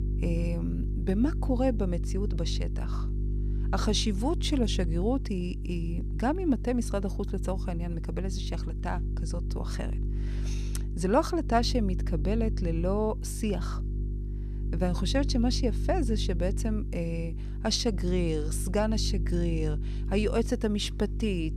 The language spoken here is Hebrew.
במה קורה במציאות בשטח. החשיבות של השגרירות היא, היא, גם אם אתם, משרד החוץ לצורך העניין, מקבל איזושהי החלטה כזאת או אחרת, זו לא החלטה שמתקבלת ללא שיח. ואני חושבת שמה שיפה זה שבעצם אה, השגריר, סגן השגריר, היועצת